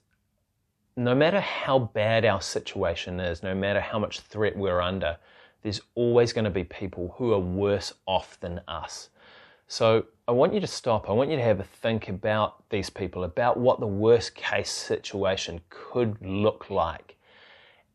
no matter how bad our situation is, no matter how much threat we're under, there's always going to be people who are worse off than us. So I want you to stop. I want you to have a think about these people, about what the worst case situation could look like.